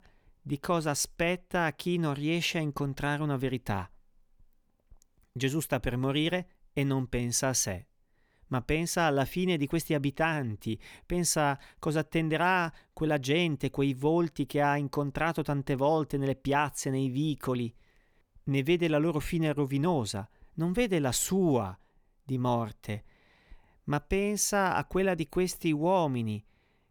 di cosa aspetta a chi non riesce a incontrare una verità. Gesù sta per morire e non pensa a sé, ma pensa alla fine di questi abitanti, pensa a cosa attenderà quella gente, quei volti che ha incontrato tante volte nelle piazze, nei vicoli ne vede la loro fine rovinosa, non vede la sua di morte, ma pensa a quella di questi uomini,